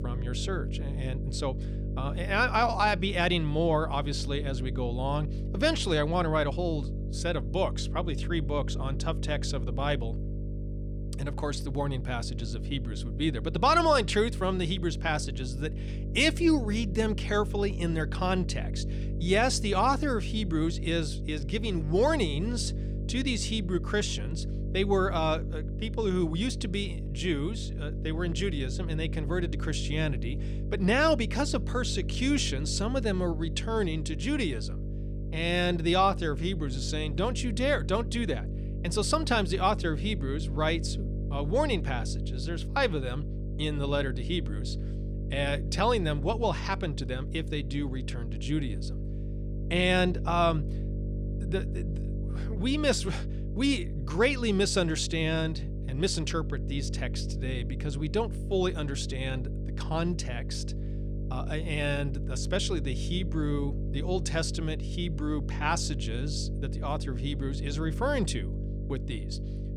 your search. And, and, and so uh, and I, I'll, I'll be adding more, obviously, as we go along. Eventually, I want to write a whole set of books, probably three books, on tough texts of the Bible. And of course, the warning passages of Hebrews would be there. But the bottom line truth from the Hebrews passages is that if you read them carefully in their context, yes, the author of Hebrews is is giving warnings to these Hebrew Christians. They were uh, people who used to be Jews. Uh, they were in Judaism, and they converted to Christianity. But now, because of persecution, some of them are returning to Judaism, and the author of Hebrews is saying, "Don't you dare! Don't do that." and so sometimes the author of hebrews writes uh, warning passages there's five of them in the letter to hebrews uh, telling them what will happen to them if they do return to judaism and um, the, the, the, we, miss, we greatly misunderstand and misinterpret these texts today because we don't fully understand the context uh, and especially the hebrew the old testament hebrew passages that the author of hebrews is referring to with these,